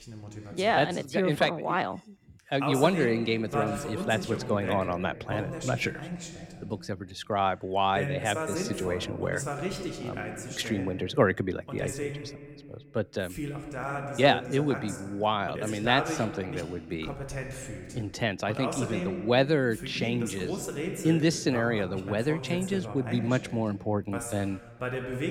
yeah That's and it's good. here for fact, a while You wonder in Game of Thrones if that's what's going on on that planet. I'm not sure if the books ever describe why they have this situation where um, extreme winters, or it could be like the Ice Age or something, I suppose. But um, yeah, it would be wild. I mean, that's something that would be intense. I think even the weather changes in this scenario. The weather changes would be much more important than